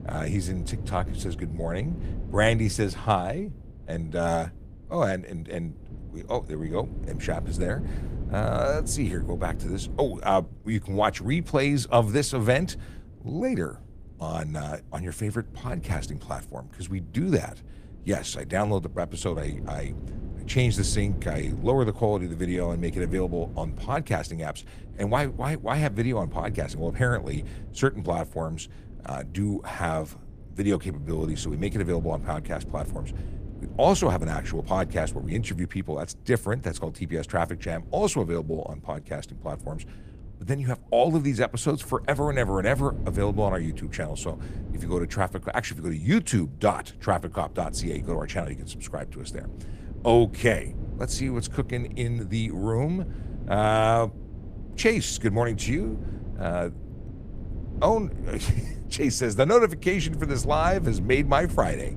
he's in TikTok. He says good morning. Brandy says hi, and uh, oh, and and and we oh, there we go. M. is there. Uh, let's see here. Go back to this. Oh, uh, you can watch replays of this event later. On uh, on your favorite podcasting platform because we do that. Yes, I download the episode. I, I I change the sync. I lower the quality of the video and make it available on podcasting apps. And why why why have video on podcasting? Well, apparently certain platforms uh, do have video capabilities, so we make it available on podcast platforms. We also have an actual podcast where we interview people. That's different. That's called TPS Traffic Jam. Also available on podcasting platforms. But then you have all of these episodes forever and ever and ever available on our YouTube channel. So if you go to traffic, actually, if you go to youtube.trafficcop.ca, go to our channel, you can subscribe to us there. Okay, let's see what's cooking in the room. Uh, Chase, good morning to you. Uh, own, Chase says, the notification for this live has made my Friday.